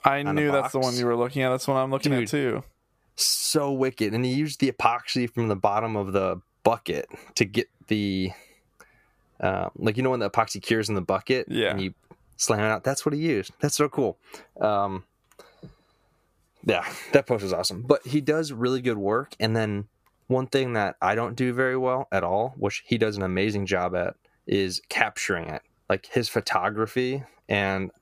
i knew that's box. the one you were looking at that's one i'm looking Dude, at too so wicked and he used the epoxy from the bottom of the bucket to get the um uh, like you know when the epoxy cures in the bucket yeah and you slam it out that's what he used that's so cool um yeah that post is awesome but he does really good work and then one thing that i don't do very well at all which he does an amazing job at is capturing it like his photography and